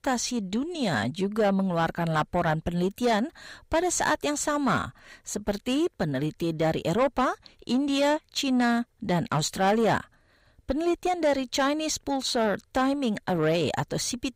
dunia juga mengeluarkan laporan penelitian pada saat yang sama, seperti peneliti dari Eropa, India, China dan Australia. Penelitian dari Chinese Pulsar Timing Array atau